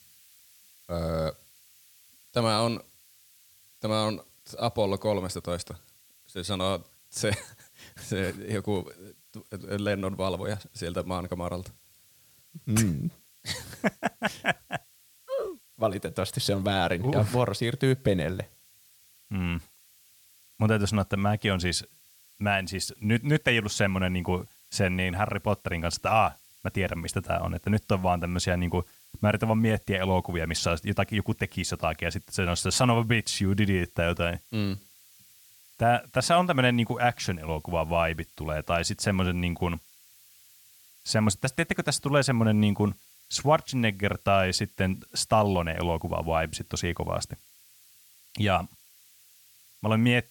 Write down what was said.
Öö, tämä, on, tämä on Apollo 13. Se sanoo, että se, se joku lennon valvoja sieltä maankamaralta. Mm. Valitettavasti se on väärin. Uff. Ja vuoro siirtyy penelle. Mm. Mutta täytyy sanoa, että mäkin on siis, mä en siis, nyt, nyt ei ollut semmoinen niinku sen niin Harry Potterin kanssa, että ah, mä tiedän mistä tää on, että nyt on vaan tämmösiä niinku, mä yritän vaan miettiä elokuvia, missä jotakin, joku tekisi jotakin, ja sitten se on se son of a bitch, you did it, tai jotain. Mm. Tää, tässä on tämmöinen niinku action elokuva vibe tulee, tai sitten semmoisen niinkun semmoisen, tästä teettekö tässä tulee semmoinen niinkun Schwarzenegger tai sitten Stallone elokuva vibe sit tosi kovasti. Ja Mä olin